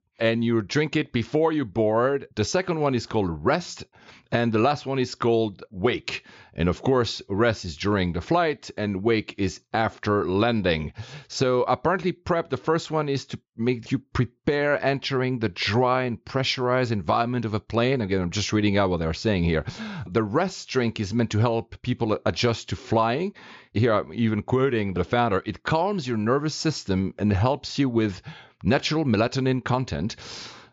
And you drink it before you board the second one is called rest, and the last one is called wake and of course, rest is during the flight, and wake is after landing so apparently prep the first one is to make you prepare entering the dry and pressurized environment of a plane again i 'm just reading out what they're saying here. The rest drink is meant to help people adjust to flying here i 'm even quoting the founder it calms your nervous system and helps you with. Natural melatonin content